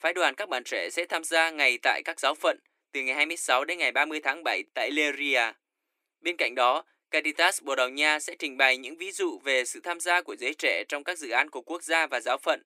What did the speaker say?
phái đoàn các bạn trẻ sẽ tham gia ngày tại các giáo phận từ ngày 26 đến ngày 30 tháng 7 tại Leria. Bên cạnh đó, Caritas Bồ Đào Nha sẽ trình bày những ví dụ về sự tham gia của giới trẻ trong các dự án của quốc gia và giáo phận